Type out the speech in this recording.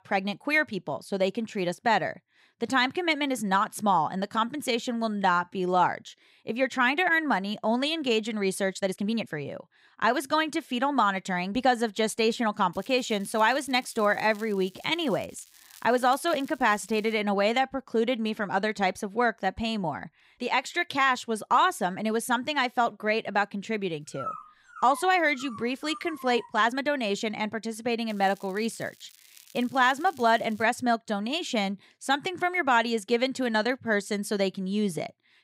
pregnant queer people so they can treat us better. The time commitment is not small and the compensation will not be large. If you're trying to earn money, only engage in research that is convenient for you. I was going to fetal monitoring because of gestational complications, so I was next door every week, anyways. I was also incapacitated in a way that precluded me from other types of work that pay more. The extra cash was awesome and it was something I felt great about contributing to. Also, I heard you briefly conflate plasma donation and participating in medical research. In plasma blood and breast milk donation, something from your body is given to another person so they can use it.